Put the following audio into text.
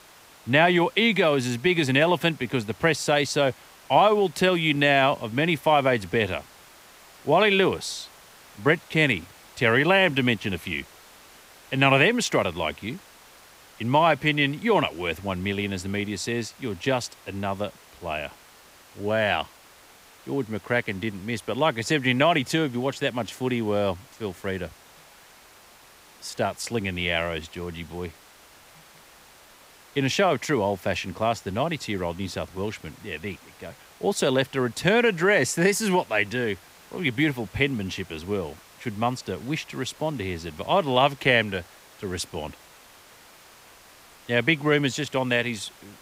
now your ego is as big as an elephant because the press say so i will tell you now of many five better wally lewis brett kenny terry lamb to mention a few And none of them strutted like you in my opinion you're not worth one million as the media says you're just another player wow george mccracken didn't miss but like i said in if you watch that much footy well feel free to start slinging the arrows georgie boy in a show of true old fashioned class, the 92 year old New South Welshman, yeah, there you go, also left a return address. This is what they do. Probably a beautiful penmanship as well. Should Munster wish to respond to his advice? I'd love Camden to, to respond. Now, big rumours just on that. He's